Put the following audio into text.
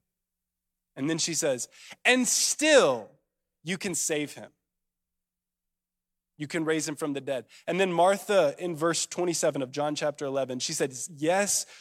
And then she says, "And still you can save him." you can raise him from the dead and then martha in verse 27 of john chapter 11 she says yes